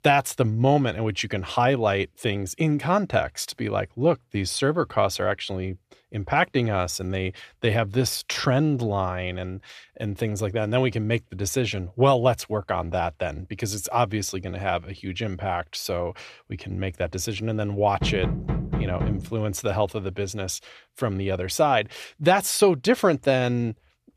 that's the moment in which you can highlight things in context. Be like, "Look, these server costs are actually impacting us, and they they have this trend line, and and things like that." And then we can make the decision. Well, let's work on that then, because it's obviously going to have a huge impact. So we can make that decision and then watch it, you know, influence the health of the business from the other side. That's so different than.